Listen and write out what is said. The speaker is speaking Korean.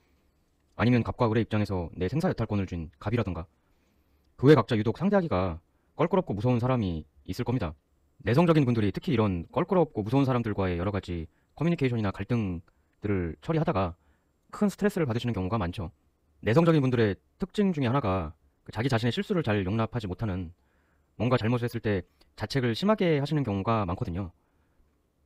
아니면 갑과 의 입장에서 내 생사여탈권을 준 갑이라던가, 그외 각자 유독 상대하기가 껄끄럽고 무서운 사람이 있을 겁니다. 내성적인 분들이 특히 이런 껄끄럽고 무서운 사람들과의 여러 가지 커뮤니케이션이나 갈등들을 처리하다가 큰 스트레스를 받으시는 경우가 많죠. 내성적인 분들의 특징 중에 하나가 자기 자신의 실수를 잘 용납하지 못하는 뭔가 잘못했을 때 자책을 심하게 하시는 경우가 많거든요.